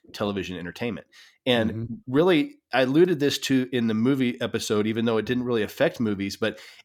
television entertainment and really i alluded this to in the movie episode even though it didn't really affect movies but